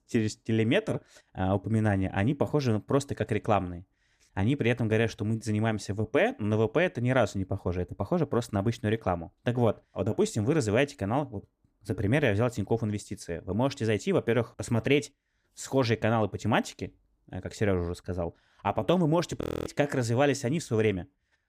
телеметр упоминания, они похожи на просто как рекламные. Они при этом говорят, что мы занимаемся ВП, но ВП это ни разу не похоже, это похоже просто на обычную рекламу. Так вот, вот допустим, вы развиваете канал. Вот, за пример я взял Тиньков инвестиции. Вы можете зайти, во-первых, посмотреть схожие каналы по тематике, как Сережа уже сказал, а потом вы можете посмотреть, как развивались они в свое время.